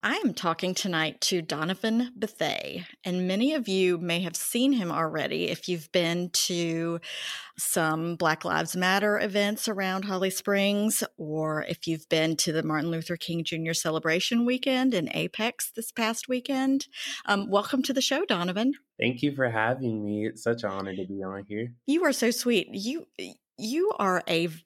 i am talking tonight to donovan bethay and many of you may have seen him already if you've been to some black lives matter events around holly springs or if you've been to the martin luther king jr celebration weekend in apex this past weekend um, welcome to the show donovan thank you for having me it's such an honor to be on here you are so sweet you you are a